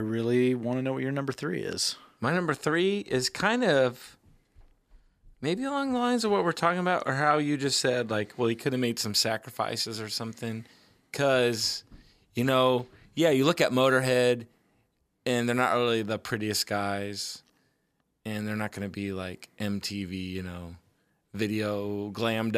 really want to know what your number three is. My number three is kind of maybe along the lines of what we're talking about or how you just said, like, well, he could have made some sacrifices or something. Cause, you know, yeah, you look at Motorhead and they're not really the prettiest guys and they're not going to be like MTV, you know, video glammed